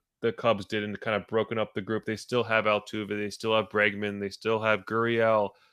The Cubs did and kind of broken up the group. They still have Altuve. They still have Bregman. They still have Gurriel.